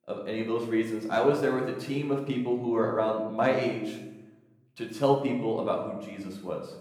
of any of those reasons. I was there with a team of people who are around my age to tell people about who Jesus was